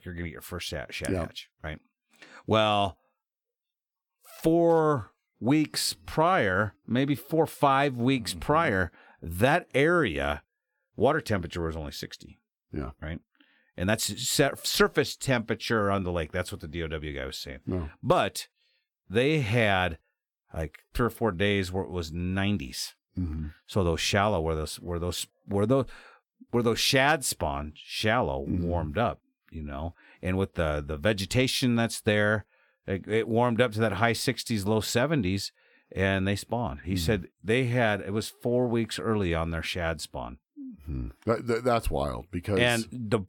you're going to get your first shad catch, yeah. right? Well. Four weeks prior, maybe four or five weeks prior mm-hmm. that area water temperature was only sixty, yeah right, and that's surface temperature on the lake that's what the d o w guy was saying no. but they had like three or four days where it was nineties mm-hmm. so those shallow where those were those where those where those shad spawned shallow mm-hmm. warmed up, you know, and with the the vegetation that's there. It warmed up to that high 60s, low 70s, and they spawned. He mm. said they had, it was four weeks early on their shad spawn. Hmm. That, that, that's wild because. And the